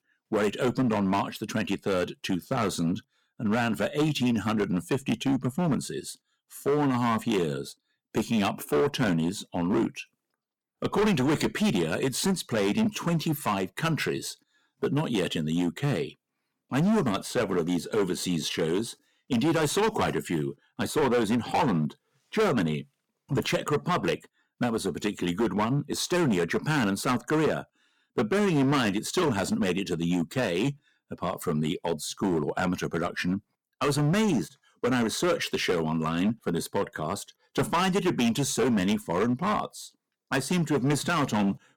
where it opened on March 23, 2000, and ran for 1,852 performances, four and a half years. Picking up four Tonys en route. According to Wikipedia, it's since played in 25 countries, but not yet in the UK. I knew about several of these overseas shows. Indeed, I saw quite a few. I saw those in Holland, Germany, the Czech Republic, that was a particularly good one, Estonia, Japan, and South Korea. But bearing in mind it still hasn't made it to the UK, apart from the odd school or amateur production, I was amazed when I researched the show online for this podcast to find it had been to so many foreign parts i seem to have missed out on